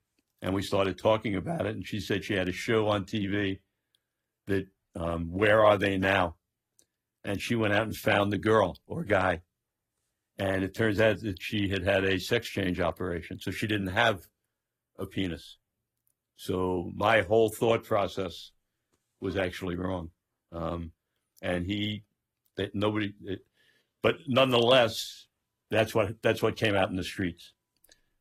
And we started talking about it. And she said she had a show on TV that, um, Where Are They Now? And she went out and found the girl or guy. And it turns out that she had had a sex change operation. So she didn't have a penis. So my whole thought process was actually wrong. Um, and he, that nobody, it, but nonetheless, that's what that's what came out in the streets,